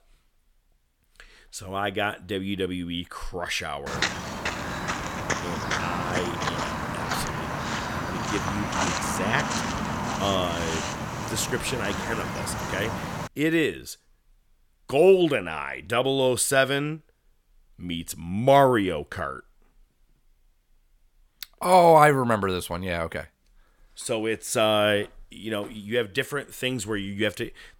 So I got WWE Crush Hour. And I am absolutely loving it. And I'm going to give you the exact uh, description I can of this, okay? It is GoldenEye 007 meets Mario Kart. Oh, I remember this one. Yeah, okay. So it's uh, you know, you have different things where you, you have to